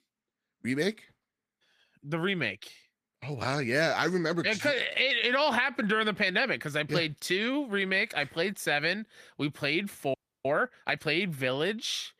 Remake? The remake? Oh wow, yeah, I remember. A, it, it all happened during the pandemic because I played yeah. two remake. I played seven. We played four. I played Village.